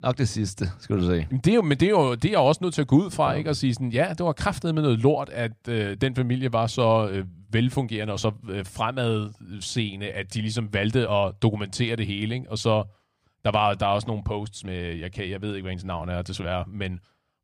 Nok det sidste, skulle du sige. Det er jo, men det er jo det er også nødt til at gå ud fra, ja. ikke? At sige sådan, ja, det var kræftet med noget lort, at øh, den familie var så øh, velfungerende og så øh, fremadseende, at de ligesom valgte at dokumentere det hele, ikke? Og så, der var der er også nogle posts med, jeg, kan, jeg ved ikke, hvad ens navn er, desværre, men